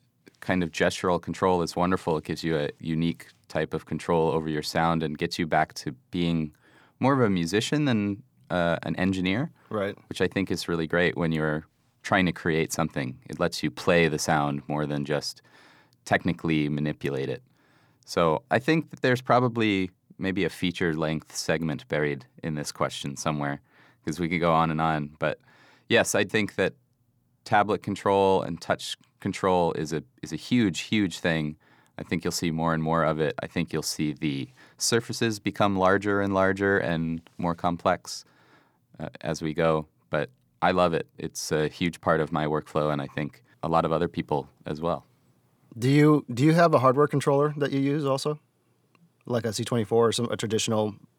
kind of gestural control is wonderful. It gives you a unique type of control over your sound and gets you back to being more of a musician than uh, an engineer, right. which I think is really great when you're trying to create something. It lets you play the sound more than just technically manipulate it. So I think that there's probably. Maybe a feature length segment buried in this question somewhere, because we could go on and on. But yes, I think that tablet control and touch control is a, is a huge, huge thing. I think you'll see more and more of it. I think you'll see the surfaces become larger and larger and more complex uh, as we go. But I love it, it's a huge part of my workflow, and I think a lot of other people as well. Do you, do you have a hardware controller that you use also? Like a C twenty four or some a traditional